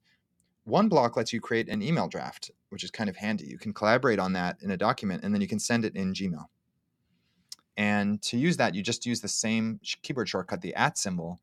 one block lets you create an email draft which is kind of handy you can collaborate on that in a document and then you can send it in gmail and to use that, you just use the same keyboard shortcut, the at symbol,